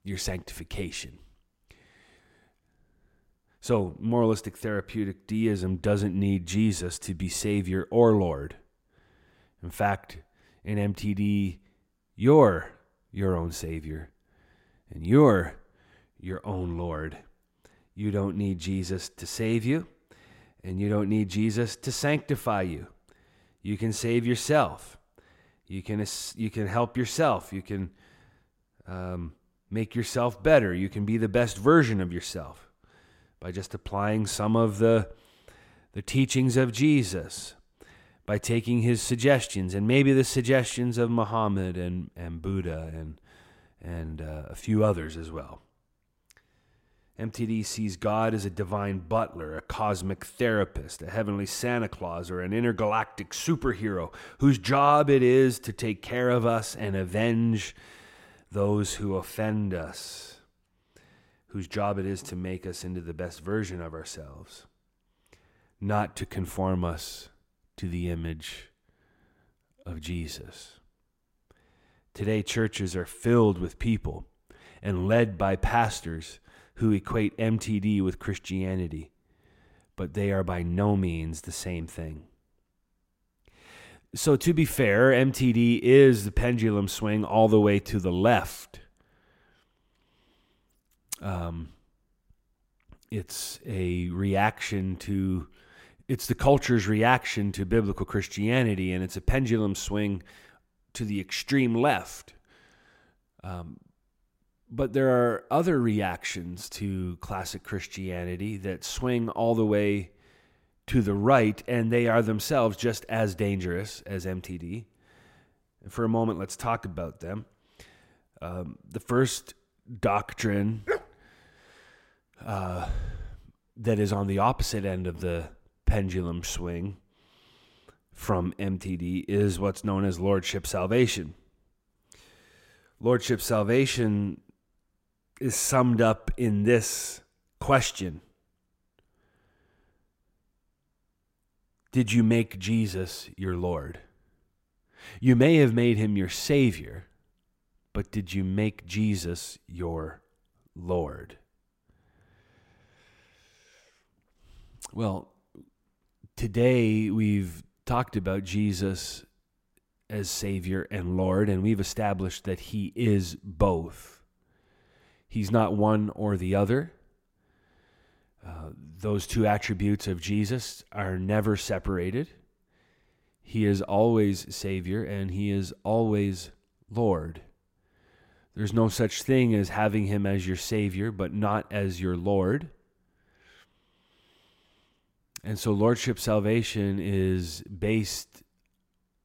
your sanctification. So, moralistic therapeutic deism doesn't need Jesus to be Savior or Lord. In fact, in MTD, you're your own Savior and you're your own Lord. You don't need Jesus to save you and you don't need Jesus to sanctify you. You can save yourself, you can, you can help yourself, you can um, make yourself better, you can be the best version of yourself. By just applying some of the, the teachings of Jesus, by taking his suggestions and maybe the suggestions of Muhammad and, and Buddha and, and uh, a few others as well. MTD sees God as a divine butler, a cosmic therapist, a heavenly Santa Claus, or an intergalactic superhero whose job it is to take care of us and avenge those who offend us. Whose job it is to make us into the best version of ourselves, not to conform us to the image of Jesus. Today, churches are filled with people and led by pastors who equate MTD with Christianity, but they are by no means the same thing. So, to be fair, MTD is the pendulum swing all the way to the left. Um, it's a reaction to, it's the culture's reaction to biblical Christianity, and it's a pendulum swing to the extreme left. Um, but there are other reactions to classic Christianity that swing all the way to the right, and they are themselves just as dangerous as MTD. For a moment, let's talk about them. Um, the first doctrine. Uh, that is on the opposite end of the pendulum swing from MTD is what's known as Lordship Salvation. Lordship Salvation is summed up in this question Did you make Jesus your Lord? You may have made him your Savior, but did you make Jesus your Lord? Well, today we've talked about Jesus as Savior and Lord, and we've established that He is both. He's not one or the other. Uh, those two attributes of Jesus are never separated. He is always Savior and He is always Lord. There's no such thing as having Him as your Savior, but not as your Lord. And so, Lordship Salvation is based